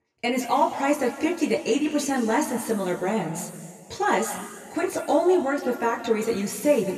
And is all priced at 50 to 80% less than similar brands. Plus, Quince only works with factories that use safe